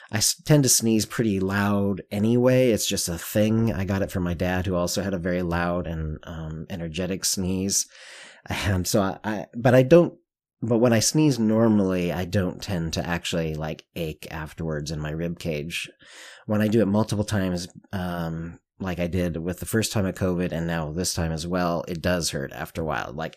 I tend to sneeze pretty loud anyway. It's just a thing. I got it from my dad who also had a very loud and um, energetic sneeze. And so I, I, but I don't, but when I sneeze normally, I don't tend to actually like ache afterwards in my rib cage. When I do it multiple times, um, like I did with the first time at COVID and now this time as well, it does hurt after a while,